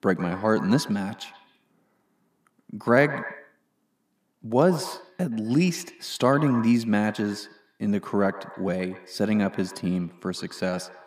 break my heart in this match, Greg was at least starting these matches in the correct way, setting up his team for success.